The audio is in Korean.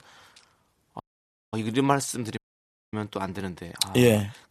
어, 이런 말씀 드리면 또안 되는데 아, 예.